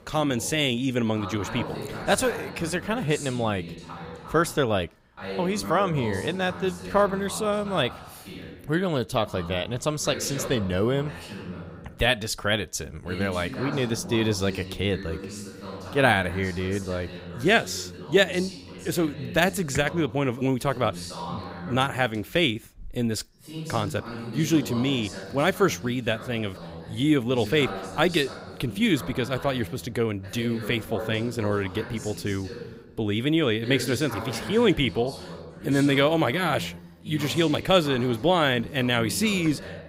common saying even among the jewish people that's what because they're kind of hitting him like first they're like oh he's from here isn't that the carpenter's son like we're gonna talk like that and it's almost like since they know him that discredits him where they're like we knew this dude is like a kid like get out of here dude like yes yeah and so that's exactly the point of when we talk about not having faith in this Concept usually to me, when I first read that thing of ye of little faith, I get confused because I thought you're supposed to go and do faithful things in order to get people to believe in you. Like, it makes no sense if he's healing people and then they go, Oh my gosh, you just healed my cousin who was blind and now he sees,